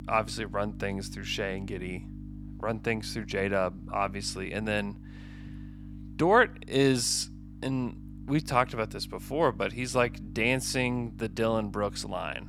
obviously run things through Shea and Giddy, run things through J obviously. And then Dort is and we've talked about this before, but he's like dancing the Dylan Brooks line.